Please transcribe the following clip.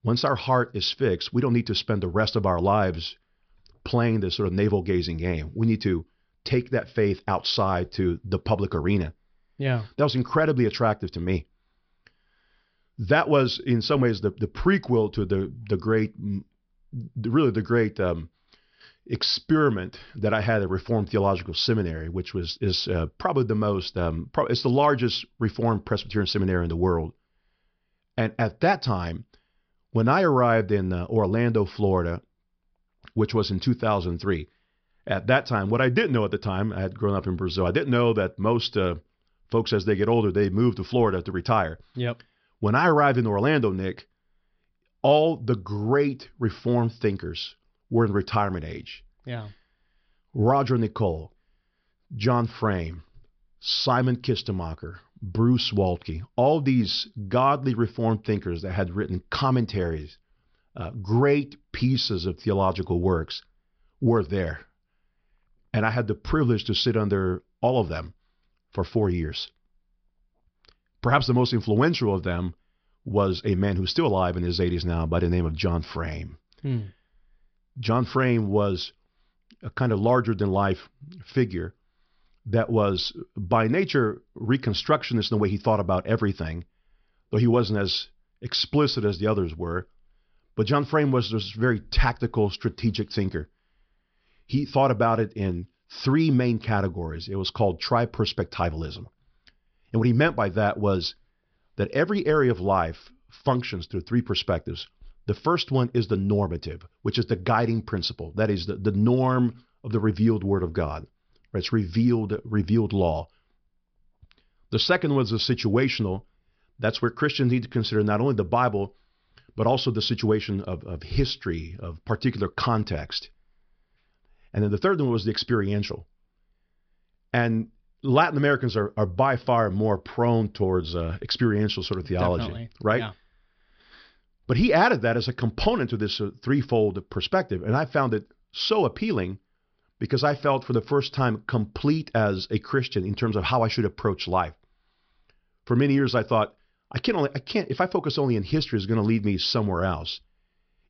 Once our heart is fixed, we don't need to spend the rest of our lives playing this sort of navel gazing game. We need to take that faith outside to the public arena." Yeah, that was incredibly attractive to me. That was, in some ways, the, the prequel to the the great, the, really the great um, experiment that I had at Reformed Theological Seminary, which was is uh, probably the most, um, pro- it's the largest Reformed Presbyterian Seminary in the world. And at that time, when I arrived in uh, Orlando, Florida, which was in two thousand three, at that time, what I didn't know at the time, I had grown up in Brazil. I didn't know that most uh, folks, as they get older, they move to Florida to retire. Yep. When I arrived in Orlando, Nick, all the great Reformed thinkers were in retirement age. Yeah. Roger Nicole, John Frame, Simon Kistemacher, Bruce Waltke, all these godly Reformed thinkers that had written commentaries, uh, great pieces of theological works, were there. And I had the privilege to sit under all of them for four years. Perhaps the most influential of them was a man who's still alive in his 80s now by the name of John Frame. Hmm. John Frame was a kind of larger-than-life figure that was by nature reconstructionist in the way he thought about everything, though he wasn't as explicit as the others were. But John Frame was this very tactical strategic thinker. He thought about it in three main categories. It was called triperspectivalism and what he meant by that was that every area of life functions through three perspectives the first one is the normative which is the guiding principle that is the, the norm of the revealed word of god right? it's revealed revealed law the second was the situational that's where christians need to consider not only the bible but also the situation of, of history of particular context and then the third one was the experiential and latin americans are, are by far more prone towards uh, experiential sort of theology Definitely. right yeah. but he added that as a component to this uh, threefold perspective and i found it so appealing because i felt for the first time complete as a christian in terms of how i should approach life for many years i thought i can only i can't if i focus only in history is going to lead me somewhere else